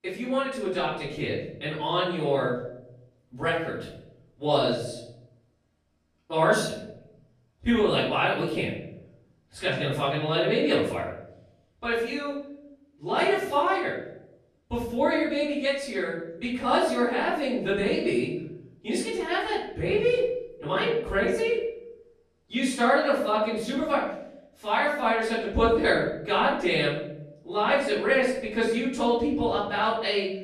if you wanted to adopt a kid and on your record was arson people were like why well, don't we can't this guy's gonna fucking light a baby on fire but if you light a fire before your baby gets here because you're having the baby you just get to have that baby am i crazy you started a fucking super fire firefighters had to put their goddamn lives at risk because you told people about a